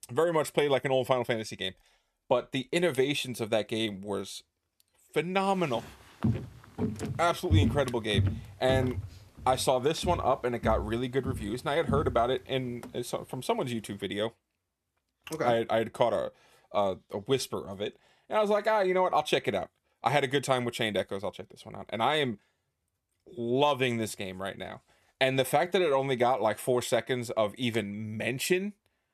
very much play like an old final fantasy game but the innovations of that game was Phenomenal, absolutely incredible game, and I saw this one up and it got really good reviews. And I had heard about it in, in from someone's YouTube video. Okay, I, I had caught a, a, a whisper of it, and I was like, ah, you know what? I'll check it out. I had a good time with chained Echoes. I'll check this one out, and I am loving this game right now. And the fact that it only got like four seconds of even mention